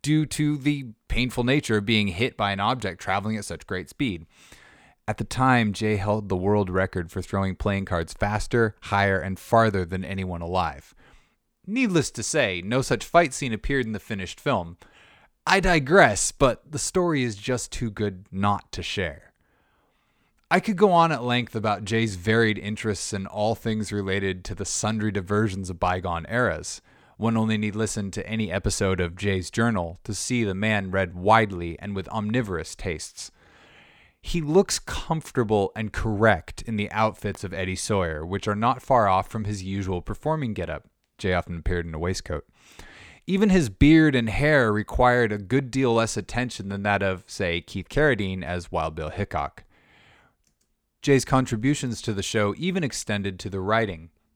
due to the painful nature of being hit by an object traveling at such great speed. At the time, Jay held the world record for throwing playing cards faster, higher, and farther than anyone alive. Needless to say, no such fight scene appeared in the finished film. I digress, but the story is just too good not to share. I could go on at length about Jay's varied interests in all things related to the sundry diversions of bygone eras, one only need listen to any episode of Jay's journal to see the man read widely and with omnivorous tastes. He looks comfortable and correct in the outfits of Eddie Sawyer, which are not far off from his usual performing getup, Jay often appeared in a waistcoat. Even his beard and hair required a good deal less attention than that of, say, Keith Carradine as Wild Bill Hickok. Jay's contributions to the show even extended to the writing.